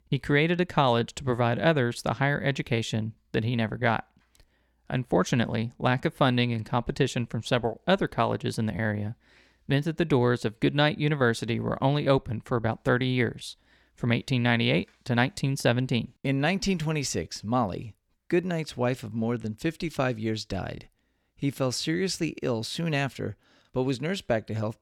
he created a college to provide others the higher education that he never got. Unfortunately, lack of funding and competition from several other colleges in the area meant that the doors of Goodnight University were only open for about 30 years, from 1898 to 1917. In 1926, Molly Goodnight's wife of more than 55 years died he fell seriously ill soon after but was nursed back to health